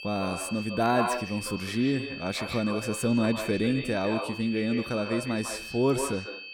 as novidades que vão surgir. Eu acho que com a negociação não é diferente, é algo que vem ganhando cada vez mais força